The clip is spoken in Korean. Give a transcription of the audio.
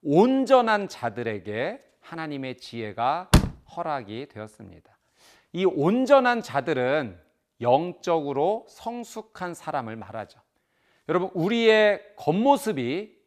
온전한 자들에게 하나님의 지혜가 허락이 되었습니다. 이 온전한 자들은 영적으로 성숙한 사람을 말하죠. 여러분, 우리의 겉모습이